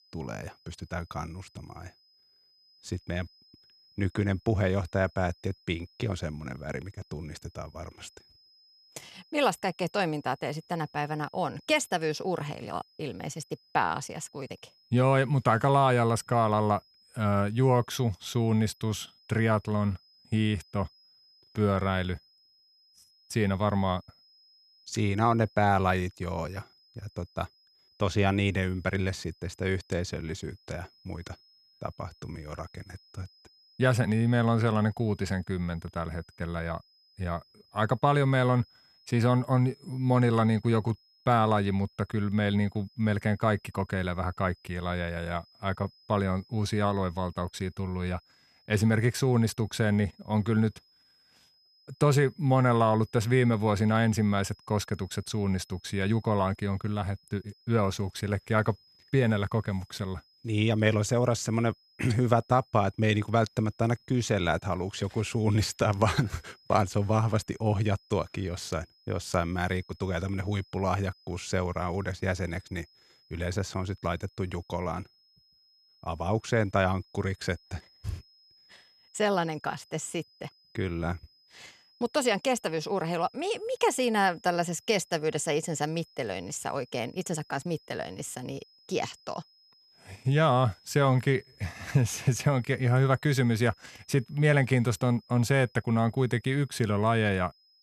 tulee ja pystytään kannustamaan. Sitten meidän nykyinen puheenjohtaja päätti, että pinkki on sellainen väri, mikä tunnistetaan varmasti. Millaista kaikkea toimintaa te tänä päivänä on? kestävyysurheilija ilmeisesti pääasiassa kuitenkin. Joo, mutta aika laajalla skaalalla äh, juoksu, suunnistus, triatlon, hiihto, pyöräily. Siinä varmaan... Siinä on ne päälajit, joo. Ja, ja tota, tosiaan niiden ympärille sitten sitä yhteisöllisyyttä ja muita tapahtumia on rakennettu. Että. Jäseni, meillä on sellainen 60 tällä hetkellä ja, ja aika paljon meillä on... Siis on, on, monilla niin kuin joku päälaji, mutta kyllä meillä niin kuin melkein kaikki kokeilee vähän kaikkia lajeja ja aika paljon uusia aluevaltauksia tullut. Ja esimerkiksi suunnistukseen niin on kyllä nyt tosi monella ollut tässä viime vuosina ensimmäiset kosketukset suunnistuksiin ja Jukolaankin on kyllä lähetty yöosuuksillekin aika pienellä kokemuksella. Niin, ja meillä on seurassa semmoinen hyvä tapa, että me ei niinku välttämättä aina kysellä, että haluuks joku suunnistaa, vaan, vaan se on vahvasti ohjattuakin jossain, jossain määrin, kun tulee tämmöinen huippulahjakkuus seuraa uudeksi jäseneksi, niin yleensä se on sitten laitettu Jukolaan avaukseen tai ankkuriksi. Että... Sellainen kaste sitten. Kyllä. Mutta tosiaan kestävyysurheilua. Mikä siinä tällaisessa kestävyydessä itsensä mittelöinnissä oikein, itsensä kanssa mittelöinnissä, niin kiehtoo? Joo, se, se onkin, ihan hyvä kysymys. Ja sit mielenkiintoista on, on, se, että kun nämä on kuitenkin yksilölajeja